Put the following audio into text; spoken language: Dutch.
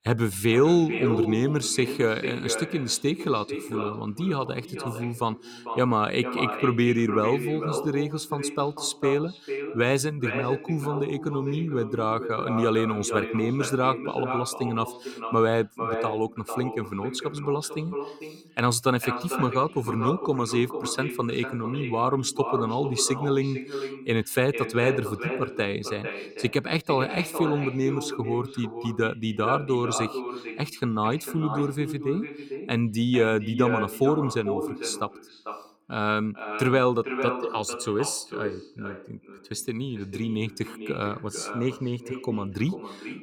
Hebben veel ondernemers zich uh, een stuk in de steek gelaten gevoelen, want die hadden echt het gevoel van: ja, maar ik, ik probeer hier wel volgens de regels van het spel te spelen. Wij zijn de melkkoe van de economie. Wij dragen uh, niet alleen onze werknemers dragen alle belastingen af, maar wij betalen ook nog flink in vernootschapsbelastingen. En als het dan effectief maar gaat over 0,7% van de economie, waarom stoppen dan al die signaling in het feit dat wij er voor die partijen zijn? Dus ik heb echt al echt veel ondernemers gehoord die, die, da- die daardoor zich echt genaaid voelen door VVD en die, uh, die dan maar naar forum zijn overgestapt. Um, terwijl dat, dat als het zo is, ik